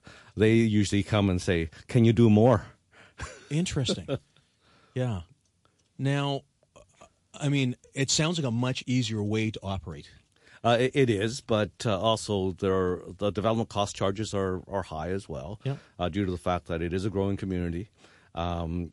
they usually come and say can you do more interesting yeah now i mean it sounds like a much easier way to operate uh, it is, but uh, also there are, the development cost charges are are high as well, yep. uh, due to the fact that it is a growing community. Um,